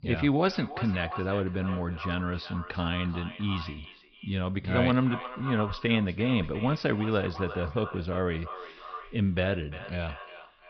if he wasn't connected i would have been more generous and kind and easy you know because right. i want him to you know stay in the game but once i realized that the hook was already embedded yeah